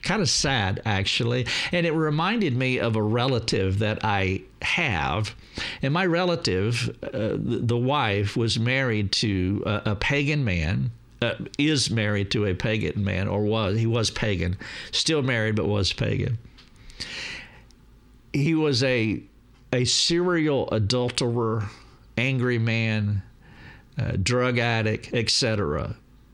kind of sad actually and it reminded me of a relative that i have and my relative uh, the wife was married to a, a pagan man uh, is married to a pagan man or was he was pagan still married but was pagan he was a a serial adulterer angry man uh, drug addict etc he,